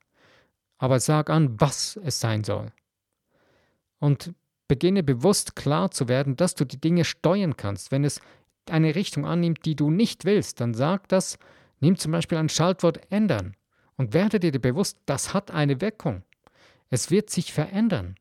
Aber sag an, was es sein soll. Und beginne bewusst klar zu werden, dass du die Dinge steuern kannst. Wenn es eine Richtung annimmt, die du nicht willst, dann sag das, nimm zum Beispiel ein Schaltwort ändern und werde dir bewusst, das hat eine Wirkung. Es wird sich verändern.